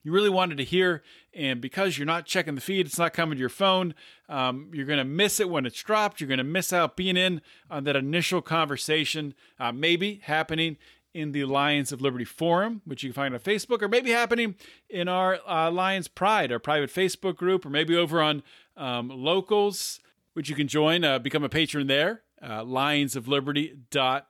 you really wanted to hear and because you're not checking the feed it's not coming to your phone um, you're going to miss it when it's dropped you're going to miss out being in on that initial conversation uh, maybe happening in the Lions of Liberty Forum, which you can find on Facebook, or maybe happening in our uh, Lions Pride, our private Facebook group, or maybe over on um, Locals, which you can join, uh, become a patron there, uh,